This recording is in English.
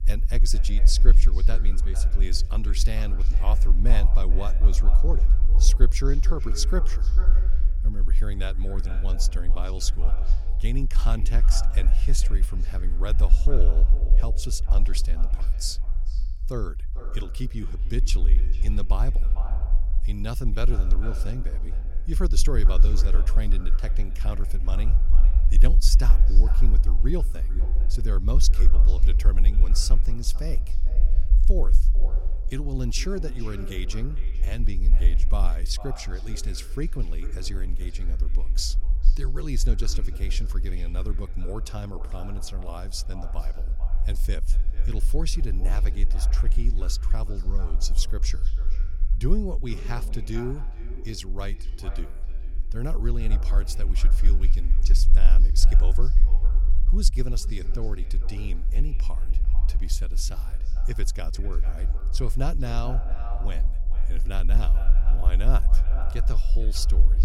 and exegete Scripture. What that means basically is understand what the author meant by what was recorded. Scripture interprets Scripture. I remember hearing that more than once during Bible school. Gaining context and history from having read the whole. Helps us understand the parts. Third, it'll keep you habitually in the Bible. Ain't nothing better than the real thing, baby. You've heard the story about those that are trained in detecting counterfeit money. They don't stop working with the real thing, so they are most capable of determining when something is fake. Fourth, it will ensure that you are engaging and being engaged by Scripture at least as frequently as you're engaging other books. There really is no justification for giving another book more time or prominence in our lives than the Bible and fifth it'll force you to navigate those tricky less traveled roads of scripture. doing what we have to do is right to do there are not really any parts that we should feel we can just ah, maybe skip over who has given us the authority to deem any part to be set aside if it's god's word right so if not now when and if not now why not get the whole story